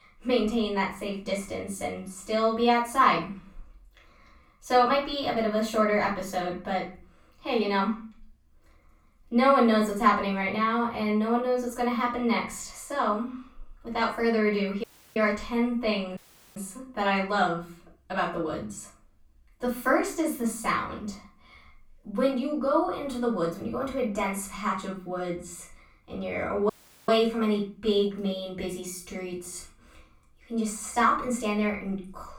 maintain that safe distance and still be outside. So it might be a bit of a shorter episode, but Hey, you know, no one knows what's happening right now, and no one knows what's going to happen next. So, without further ado, here are 10 things that I love about the woods. The first is the sound. When you go into the woods, when you go into a dense patch of woods, and you're away from any big, main, busy streets, you can just stop and stand there and